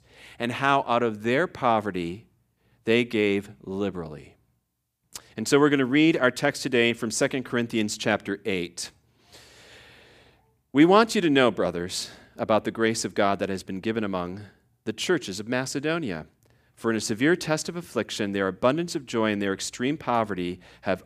and how out of their poverty they gave liberally and so we're going to read our text today from 2nd corinthians chapter 8 we want you to know brothers about the grace of god that has been given among the churches of macedonia for in a severe test of affliction, their abundance of joy and their extreme poverty have